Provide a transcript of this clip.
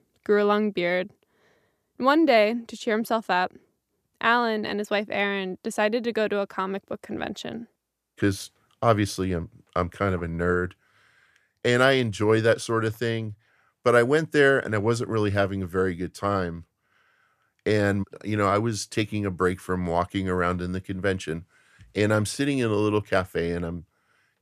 grew a long beard one day to cheer himself up alan and his wife erin decided to go to a comic book convention. because obviously i'm i'm kind of a nerd and i enjoy that sort of thing but i went there and i wasn't really having a very good time. And, you know, I was taking a break from walking around in the convention, and I'm sitting in a little cafe, and I'm,